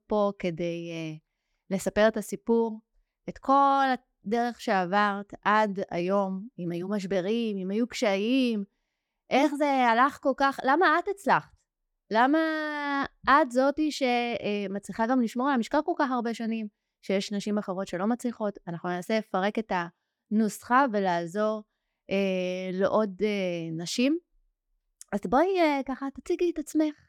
פה כדי uh, לספר את הסיפור, את כל הדרך שעברת עד היום, אם היו משברים, אם היו קשיים, איך זה הלך כל כך, למה את הצלחת? למה את זאתי שמצליחה גם לשמור על המשקל כל כך הרבה שנים, שיש נשים אחרות שלא מצליחות? אנחנו ננסה לפרק את הנוסחה ולעזור uh, לעוד uh, נשים. אז בואי uh, ככה תציגי את עצמך.